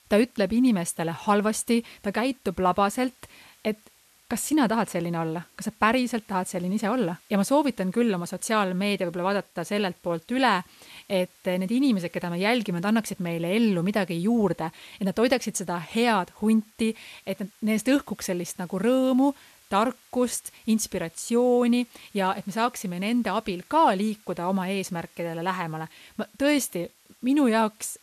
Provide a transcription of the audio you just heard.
ta ütleb inimestele halvasti , ta käitub labaselt , et  kas sina tahad selline olla , kas sa päriselt tahad selline ise olla ? ja ma soovitan küll oma sotsiaalmeedia võib-olla vaadata sellelt poolt üle , et need inimesed , keda me jälgime , nad annaksid meile ellu midagi juurde . et nad hoidaksid seda head hunti , et neist õhkuks sellist nagu rõõmu , tarkust , inspiratsiooni ja et me saaksime nende abil ka liikuda oma eesmärkidele lähemale . ma tõesti , minu jaoks